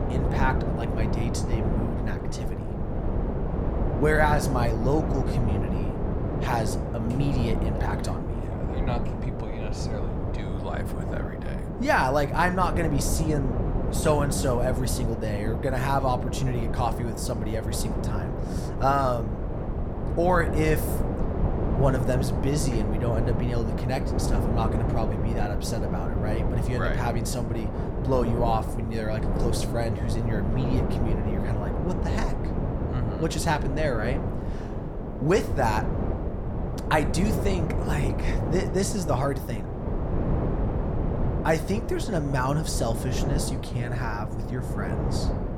impact on like my day-to-day mood and activity right. whereas my local community has immediate impact on me yeah they're not the people you necessarily do life with every day yeah like i'm not going to be seeing so and so every single day, or gonna have opportunity to get coffee with somebody every single time, Um or if one of them's busy and we don't end up being able to connect and stuff, I'm not gonna probably be that upset about it, right? But if you end right. up having somebody blow you off when you're like a close friend who's in your immediate community, you're kind of like, well, what the heck? Mm-hmm. What just happened there, right? With that, I do think like th- this is the hard thing. I think there's an amount of selfishness you can have with your friends